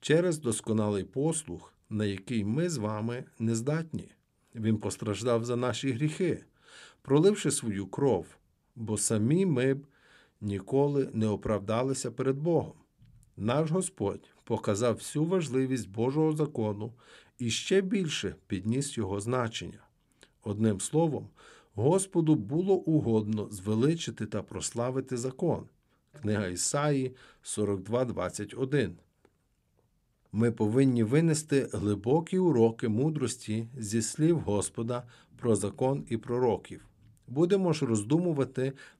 через досконалий послуг, на який ми з вами нездатні. Він постраждав за наші гріхи, проливши свою кров, бо самі ми б ніколи не оправдалися перед Богом. Наш Господь показав всю важливість Божого закону і ще більше підніс Його значення. Одним словом, Господу було угодно звеличити та прославити закон. Книга Ісаї 42,21. Ми повинні винести глибокі уроки мудрості зі слів Господа про закон і пророків. Будемо ж роздумувати